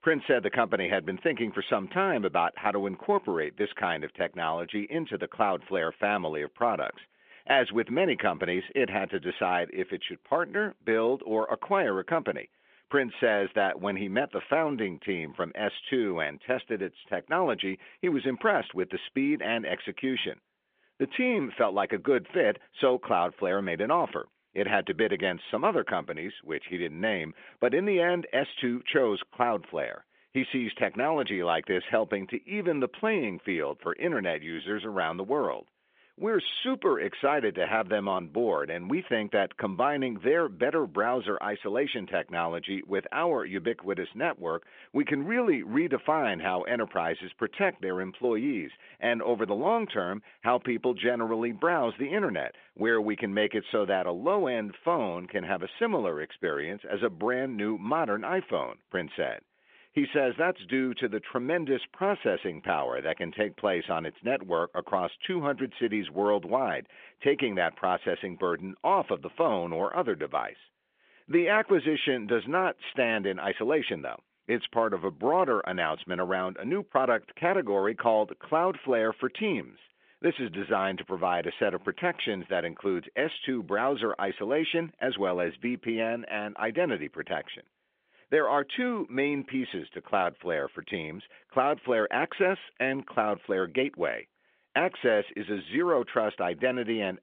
Prince said the company had been thinking for some time about how to incorporate this kind of technology into the Cloudflare family of products. As with many companies, it had to decide if it should partner, build, or acquire a company. Prince says that when he met the founding team from S2 and tested its technology, he was impressed with the speed and execution. The team felt like a good fit, so Cloudflare made an offer. It had to bid against some other companies, which he didn't name, but in the end, S2 chose Cloudflare. He sees technology like this helping to even the playing field for Internet users around the world. We're super excited to have them on board, and we think that combining their better browser isolation technology with our ubiquitous network, we can really redefine how enterprises protect their employees, and over the long term, how people generally browse the Internet, where we can make it so that a low-end phone can have a similar experience as a brand new modern iPhone, Prince said. He says that's due to the tremendous processing power that can take place on its network across 200 cities worldwide, taking that processing burden off of the phone or other device. The acquisition does not stand in isolation, though. It's part of a broader announcement around a new product category called Cloudflare for Teams. This is designed to provide a set of protections that includes S2 browser isolation as well as VPN and identity protection. There are two main pieces to Cloudflare for teams Cloudflare Access and Cloudflare Gateway. Access is a zero trust identity and